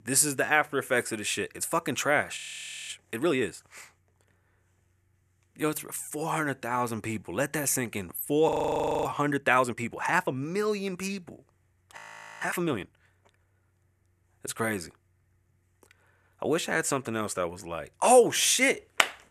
this is the after effects of the shit. It's fucking trash. It really is. Yo, it's four hundred thousand people. Let that sink in. Four hundred thousand people. Half a million people. Half a million. It's crazy. I wish I had something else that was like, oh shit,